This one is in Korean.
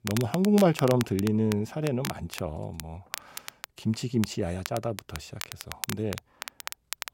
너무 한국말처럼 들리는 사례는 많죠. 뭐, 김치김치 김치 야야 짜다부터 시작해서. 근데,